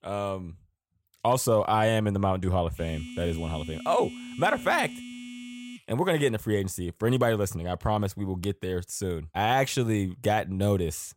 um, also i am in the mountain dew hall of fame that is one hall of fame oh matter of fact and we're going to get in the free agency for anybody listening i promise we will get there soon i actually got notice